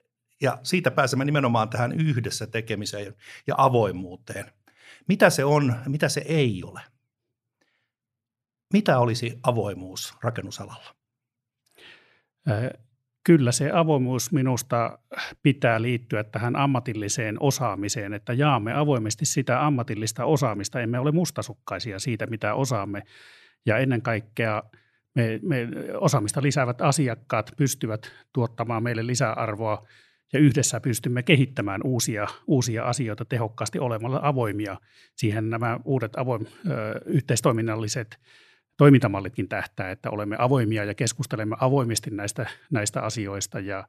Ja siitä pääsemme nimenomaan tähän yhdessä tekemiseen ja avoimuuteen. Mitä se on, mitä se ei ole? Mitä olisi avoimuus rakennusalalla? Äh, Kyllä, se avoimuus minusta pitää liittyä tähän ammatilliseen osaamiseen, että jaamme avoimesti sitä ammatillista osaamista. Emme ole mustasukkaisia siitä, mitä osaamme. Ja ennen kaikkea me, me osaamista lisäävät asiakkaat pystyvät tuottamaan meille lisäarvoa, ja yhdessä pystymme kehittämään uusia uusia asioita tehokkaasti olemalla avoimia. Siihen nämä uudet avoim, ö, yhteistoiminnalliset toimintamallitkin tähtää, että olemme avoimia ja keskustelemme avoimesti näistä, näistä, asioista ja